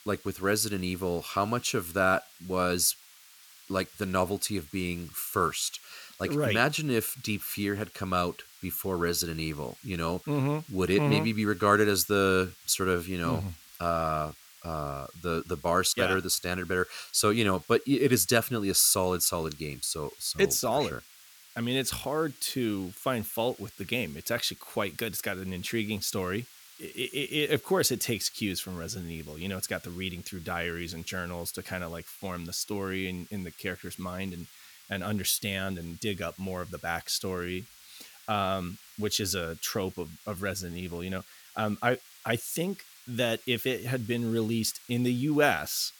like with resident evil how much of that was like the novelty of being first like right. imagine if deep fear had come out before resident evil you know mm-hmm. would it mm-hmm. maybe be regarded as the sort of you know mm-hmm. uh uh the the bar better yeah. the standard better so you know but it is definitely a solid solid game so, so it's solid sure. i mean it's hard to find fault with the game it's actually quite good it's got an intriguing story it, it, it, of course, it takes cues from Resident Evil. You know, it's got the reading through diaries and journals to kind of like form the story in, in the character's mind and and understand and dig up more of the backstory, um, which is a trope of, of Resident Evil. You know, um, I I think that if it had been released in the U.S.